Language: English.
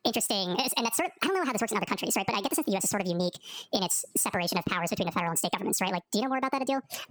interesting, and that's sort of I don't know how this works in other countries, right? But I get the sense the U.S. is sort of unique. In its separation of powers between the federal and state governments, right? Like, do you know more about that? A deal?